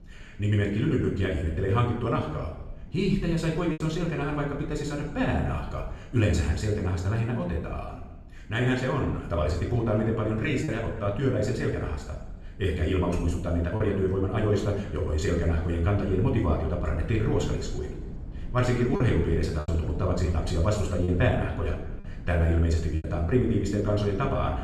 Nimimerkki Lynnynlykkiä ihmettelee hankittua nahkaa. Hiihtäjä sai koiviston selkänahan, vaikka pitäisi saada päänahka. hän selkänahasta lähinnä otetaan. Näinhän se on. Tavallisesti puhutaan, miten paljon riistäjä ottaa työläisen selkänahasta. Ehkä ilmaus muistuttaa meitä orjatyövoiman ajoista, jolloin selkänahkojen kantajien motivaatiota parannettiin ruoskaniskuin. Varsinkin urheilupiireissä taas on tullut tavaksi napsia vastustajien päänahkoja. Tällä ilmeisesti viitataan primitiivisten kansojen tapaan